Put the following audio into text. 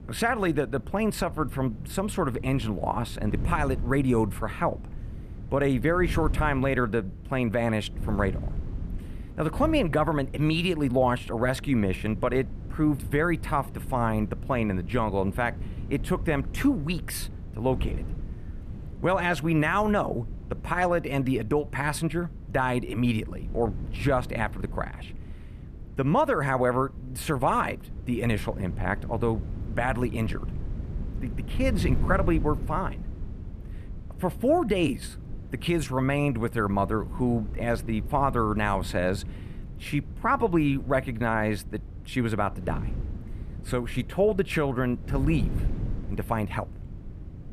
Sadly, the plane suffered from some sort of engine loss, and the pilot radioed for help. But a very short time later, the plane vanished from radar. Now, the Colombian government immediately launched a rescue mission, but it proved very tough to find the plane in the jungle. In fact, it took them two weeks to locate it. Well, as we now know, the pilot and the adult passenger died immediately or just after the crash. The mother, however, survived the initial impact, although badly injured. The, the kids, incredibly, were fine. For four days, the kids remained with their mother who as the father now says she probably recognized that she was about to die so she told the children to leave and to find help